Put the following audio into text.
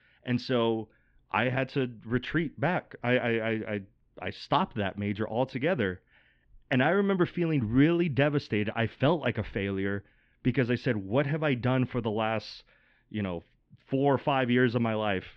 and so i had to retreat back i i i, I stopped that major altogether and i remember feeling really devastated i felt like a failure because i said what have i done for the last you know four or five years of my life